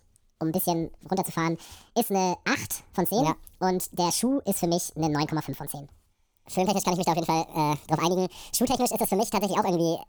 um ein bisschen runterzufahren, ist eine 8 von 10. Ja. Und der Schuh ist für mich eine 9,5 von 10. Filmtechnisch kann ich mich da auf jeden Fall äh, drauf einigen. Schuhtechnisch ist das für mich tatsächlich auch irgendwie